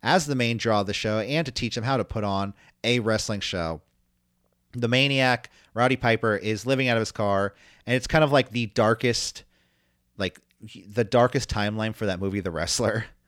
as the main draw of the show and to teach them how to put on a wrestling show. The Maniac, Rowdy Piper, is living out of his car, and it's kind of like the darkest, like the darkest timeline for that movie, The Wrestler.